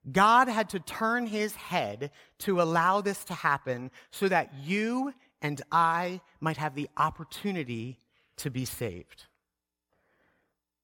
God had to turn his head to allow this to happen so that you and I might have the opportunity to be saved.